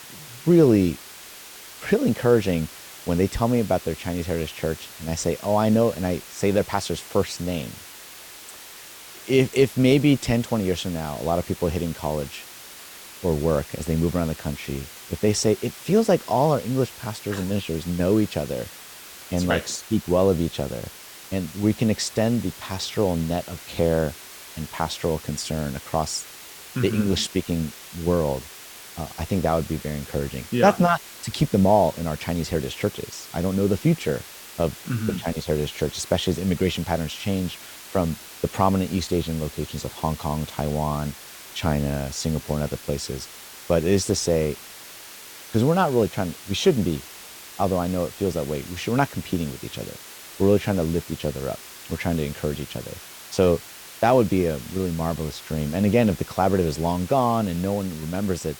really, really encouraging when they tell me about their Chinese heritage church, and I say, Oh, I know, and I say their pastor's first name. If, if maybe 10, 20 years from now, a lot of people hitting college or work as they move around the country, if they say, It feels like all our English pastors and ministers know each other and That's like right. speak well of each other. And we can extend the pastoral net of care and pastoral concern across the mm-hmm. English speaking world. Uh, I think that would be very encouraging. Yeah. That's not to keep them all in our Chinese heritage churches. I don't know the future of mm-hmm. the Chinese heritage church, especially as immigration patterns change from the prominent East Asian locations of Hong Kong, Taiwan, China, Singapore, and other places. But it is to say, because we're not really trying, to, we shouldn't be, although I know it feels that way, we should, we're not competing with each other. We're really trying to lift each other up. We're trying to encourage each other. So that would be a really marvelous dream. And again, if the collaborative is long gone and no one remembers it,